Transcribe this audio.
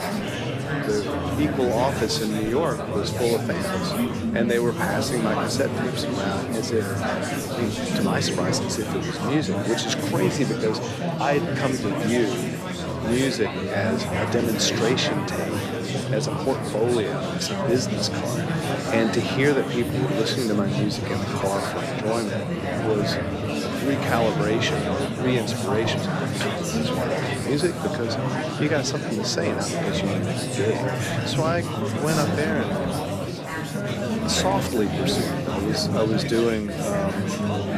the Equal Office in New York was full of fans, and they were passing my cassette tapes around as if, I mean, to my surprise, as if it was music, which is crazy because I had come to view music as a demonstration tape. As a portfolio, as a business card, and to hear that people were listening to my music in the car for enjoyment was recalibration and re inspiration. It's like this is why you make music because you got something to say, not because you need a gig. So I went up there and I softly pursued it. I was I was doing um,